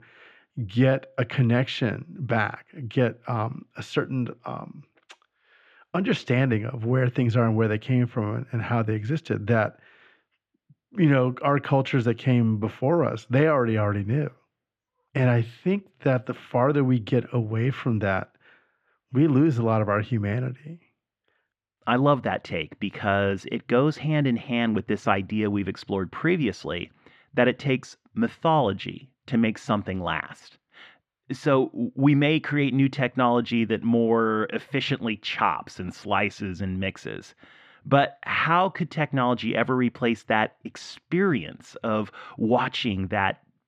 get a connection back get um, a certain um, understanding of where things are and where they came from and, and how they existed that you know our cultures that came before us they already already knew and i think that the farther we get away from that we lose a lot of our humanity i love that take because it goes hand in hand with this idea we've explored previously that it takes mythology. To make something last. So we may create new technology that more efficiently chops and slices and mixes. But how could technology ever replace that experience of watching that